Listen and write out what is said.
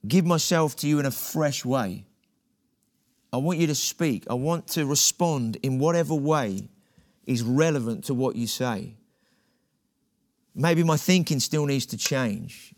Give myself to you in a fresh way. I want you to speak. I want to respond in whatever way is relevant to what you say. Maybe my thinking still needs to change.